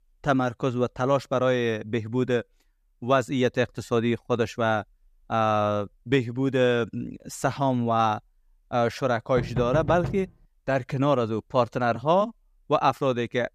تمرکز و تلاش برای بهبود وضعیت اقتصادی خودش و بهبود سهام و شرکایش داره بلکه در کنار از او پارتنر ها و افرادی که